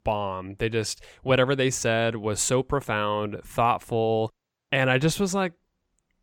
bomb. They just, whatever they said was so profound, thoughtful. And I just was like,